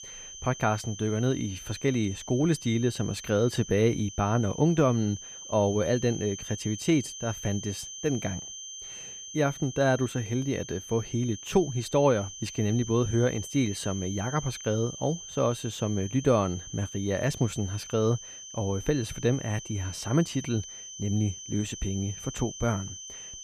podcasten dykker ned i forskellige skolestile, som er skrevet tilbage i barn og ungdommen, og al den kreativitet, der fandtes dengang. I aften der er du så heldig at få hele to historier. Vi skal nemlig både høre en stil, som Jakob har skrevet, og så også som lytteren Maria Asmussen har skrevet. Og fælles for dem er, at de har samme titel, nemlig Løse penge for to børn.